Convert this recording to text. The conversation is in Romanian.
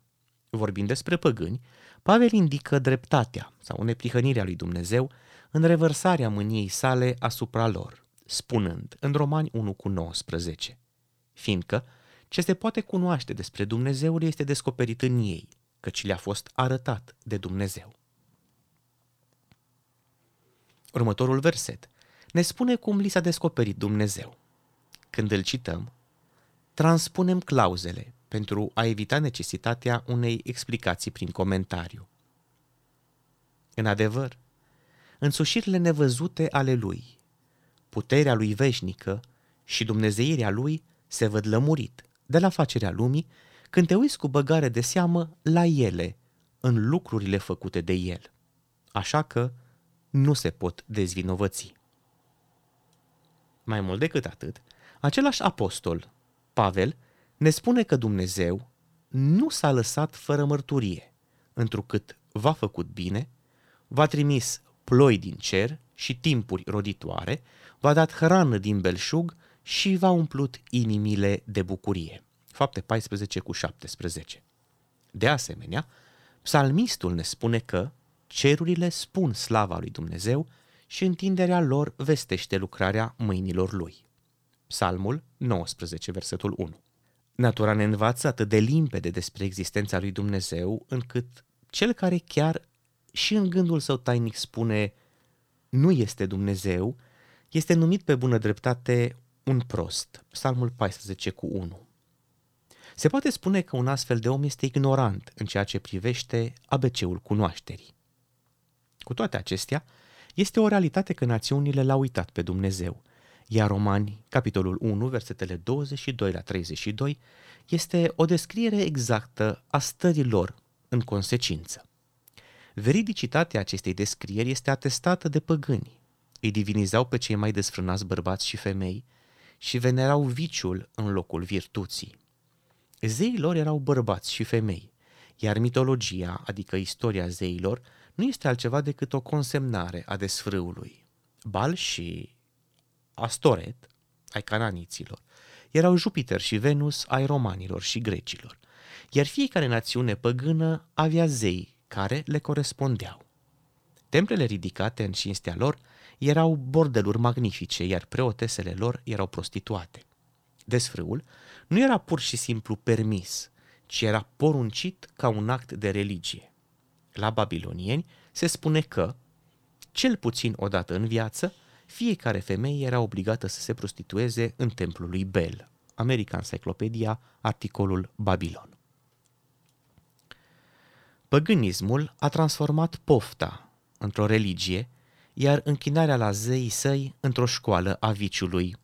Vorbind despre păgâni, Pavel indică dreptatea sau neplihănirea lui Dumnezeu în revărsarea mâniei sale asupra lor, spunând în Romani 1 cu 19, fiindcă ce se poate cunoaște despre Dumnezeu este descoperit în ei, căci le-a fost arătat de Dumnezeu. Următorul verset ne spune cum li s-a descoperit Dumnezeu. Când îl cităm, transpunem clauzele pentru a evita necesitatea unei explicații prin comentariu. În adevăr, în nevăzute ale lui, puterea lui veșnică și dumnezeirea lui se văd lămurit de la facerea lumii, când te uiți cu băgare de seamă la ele, în lucrurile făcute de el. Așa că nu se pot dezvinovăți. Mai mult decât atât, același apostol, Pavel, ne spune că Dumnezeu nu s-a lăsat fără mărturie, întrucât v-a făcut bine, va a trimis ploi din cer și timpuri roditoare, va a dat hrană din belșug, și va umplut inimile de bucurie. Fapte 14 cu 17 De asemenea, psalmistul ne spune că cerurile spun slava lui Dumnezeu și întinderea lor vestește lucrarea mâinilor lui. Psalmul 19, versetul 1 Natura ne învață atât de limpede despre existența lui Dumnezeu încât cel care chiar și în gândul său tainic spune nu este Dumnezeu, este numit pe bună dreptate un prost. Psalmul 14 cu 1. Se poate spune că un astfel de om este ignorant în ceea ce privește ABC-ul cunoașterii. Cu toate acestea, este o realitate că națiunile l-au uitat pe Dumnezeu, iar Romani, capitolul 1, versetele 22 la 32, este o descriere exactă a stării lor în consecință. Veridicitatea acestei descrieri este atestată de păgânii. Îi divinizau pe cei mai desfrânați bărbați și femei, și venerau viciul în locul virtuții. Zeilor erau bărbați și femei, iar mitologia, adică istoria zeilor, nu este altceva decât o consemnare a desfrâului. Bal și Astoret, ai cananiților, erau Jupiter și Venus, ai romanilor și grecilor, iar fiecare națiune păgână avea zei care le corespondeau. Templele ridicate în cinstea lor erau bordeluri magnifice, iar preotesele lor erau prostituate. Desfrâul nu era pur și simplu permis, ci era poruncit ca un act de religie. La babilonieni se spune că, cel puțin odată în viață, fiecare femeie era obligată să se prostitueze în templul lui Bel. American Encyclopedia, articolul Babilon. Păgânismul a transformat pofta într-o religie, iar închinarea la zeii săi într-o școală a viciului,